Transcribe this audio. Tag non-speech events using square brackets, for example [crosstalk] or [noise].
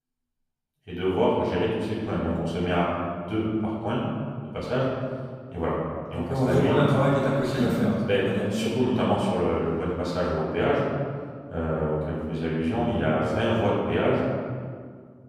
et devoir gérer tous ces points. Donc on se met à deux par point de passage. Et voilà. Et Donc on passe on de demande nuit. un travail qui est impossible à faire, de [coughs] certaine ben, manière. Surtout, notamment sur le, le point de passage au péage, euh, auquel vous faisiez allusion, il y a 20 voies de péage,